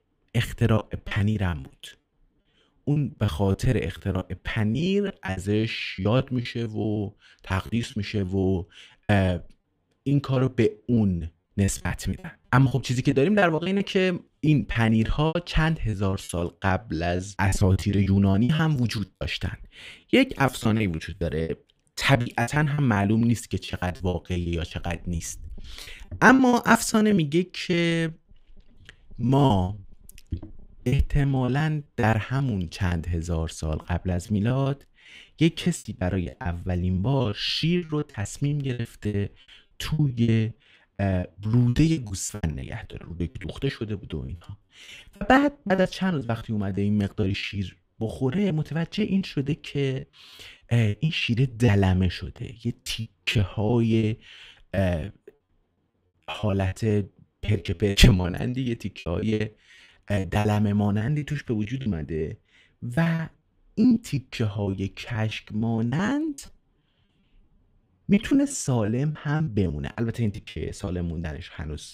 اختراع پنیرم بود اون به خاطر اختراع پنیر ازش یاد میشه و تقدیس میشه و این کار رو به اون نسبت میدن اما خب چیزی که داریم در واقع اینه که این پنیرها چند هزار سال قبل از اساطیر یونانی هم وجود داشتن یک افسانه ای وجود داره طبیعتا هم معلوم نیست که چقدر واقعیه یا چقدر نیست اما افسانه میگه که ما احتمالا در همون چند هزار سال قبل از میلاد یک کسی برای اولین بار شیر رو تصمیم گرفته توی روده گوسفند نگه داره روده که دوخته شده بود و اینها و بعد بعد از چند روز وقتی اومده این مقداری شیر بخوره متوجه این شده که این شیره دلمه شده یه تیکه های حالت پرک پرک مانندی یه تیکه های دلمه مانندی توش به وجود اومده و این تیکه های کشک مانند میتونه سالم هم بمونه البته این تیکه سالم موندنش هنوز